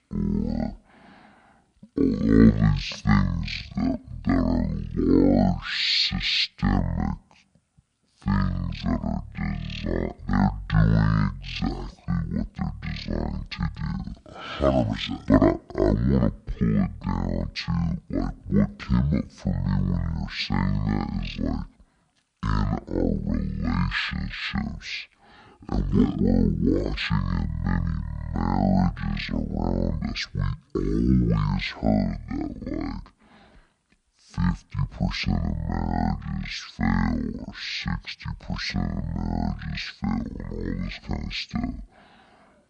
or all, all these things that, that are large systemic Things that are designed, they're doing exactly what they're designed to do. 100%. But I want to pull it down to like what came up for me when you're saying that is like in our relationships and what we're watching in many marriages around us. We always heard that like 50% of marriages fail or 60% of marriages fail and all this kind of stuff.